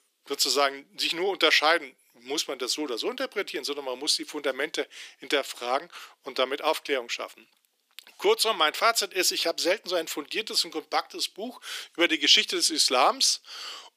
sozusagen sich nur unterscheiden, muss man das so oder so interpretieren, sondern man muss die Fundamente hinterfragen und damit Aufklärung schaffen. Kurzum, mein Fazit ist, ich habe selten so ein fundiertes und kompaktes Buch über die Geschichte des Islams